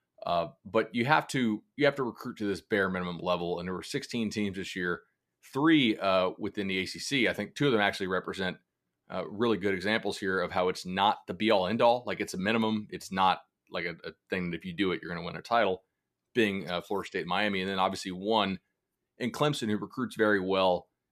uh, but you have to you have to recruit to this bare minimum level. And there were 16 teams this year, three uh, within the ACC. I think two of them actually represent uh, really good examples here of how it's not the be all end all. Like it's a minimum. It's not like a, a thing that if you do it, you're going to win a title. Being uh, Florida State, and Miami, and then obviously one in Clemson who recruits very well